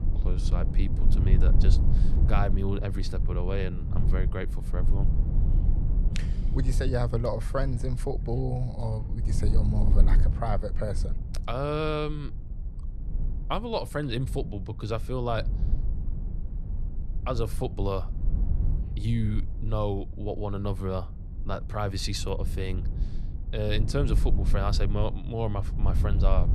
close like people to me that just guide me every step of the way, and I'm very grateful for everyone. Would you say you have a lot of friends in football, or would you say you're more of a, like a private person? um I have a lot of friends in football because I feel like as a footballer, mm. you know what one another, like privacy sort of thing. Uh, in terms of football friends, I say more, more of my my friends are